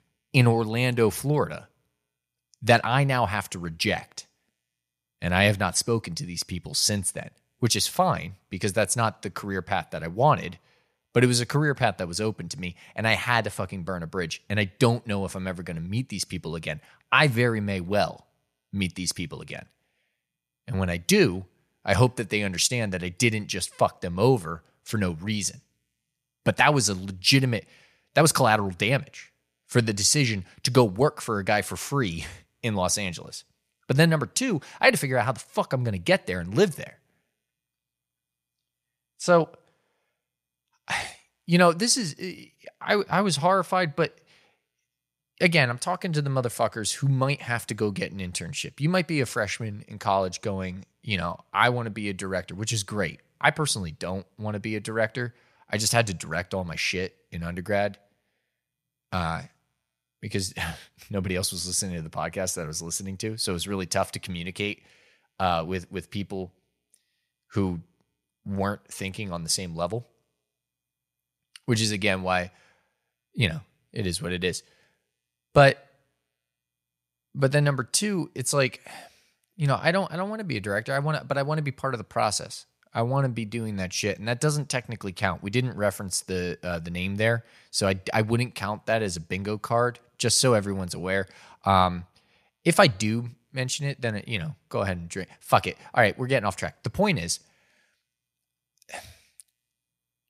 in Orlando, Florida, that I now have to reject. And I have not spoken to these people since then, which is fine because that's not the career path that I wanted, but it was a career path that was open to me. And I had to fucking burn a bridge. And I don't know if I'm ever going to meet these people again. I very may well meet these people again. And when I do, I hope that they understand that I didn't just fuck them over for no reason. But that was a legitimate. That was collateral damage for the decision to go work for a guy for free in Los Angeles. But then, number two, I had to figure out how the fuck I'm going to get there and live there. So, you know, this is, I, I was horrified, but again, I'm talking to the motherfuckers who might have to go get an internship. You might be a freshman in college going, you know, I want to be a director, which is great. I personally don't want to be a director. I just had to direct all my shit in undergrad, uh, because nobody else was listening to the podcast that I was listening to. So it was really tough to communicate uh, with, with people who weren't thinking on the same level. Which is again why, you know, it is what it is. But, but then number two, it's like, you know, I don't, I don't want to be a director. I want, but I want to be part of the process. I want to be doing that shit, and that doesn't technically count. We didn't reference the uh, the name there, so I, I wouldn't count that as a bingo card. Just so everyone's aware, um, if I do mention it, then it, you know, go ahead and drink. Fuck it. All right, we're getting off track. The point is,